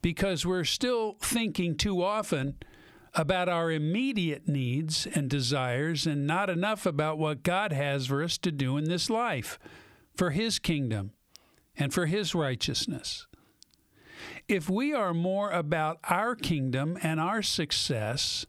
because we're still thinking too often about our immediate needs and desires, and not enough about what God has for us to do in this life for His kingdom and for His righteousness. If we are more about our kingdom and our success,